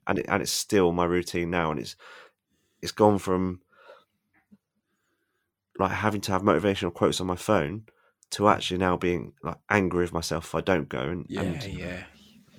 And it, and it's still my routine now and it's it's gone from like having to have motivational quotes on my phone to actually now being like angry with myself if i don't go and yeah because yeah.